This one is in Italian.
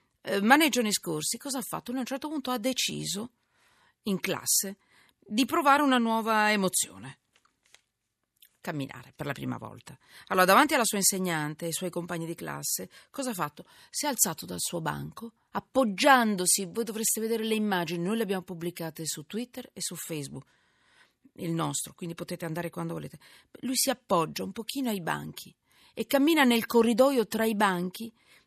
Ma nei giorni scorsi cosa ha fatto? A un certo punto ha deciso in classe di provare una nuova emozione camminare per la prima volta. Allora, davanti alla sua insegnante e ai suoi compagni di classe, cosa ha fatto? Si è alzato dal suo banco, appoggiandosi, voi dovreste vedere le immagini, noi le abbiamo pubblicate su Twitter e su Facebook il nostro, quindi potete andare quando volete. Lui si appoggia un pochino ai banchi e cammina nel corridoio tra i banchi